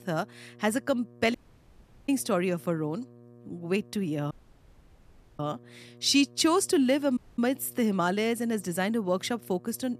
has a compelling story of her own. Wait to hear her. She chose to live amidst the Himalayas and has designed a workshop focused on